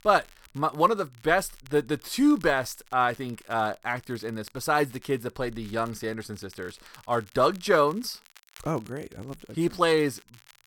but my, one of the best, the the two best, uh, I think, uh, actors in this, besides the kids that played the young Sanderson sisters, are Doug Jones. Oh, great! I love. Doug Jones. He plays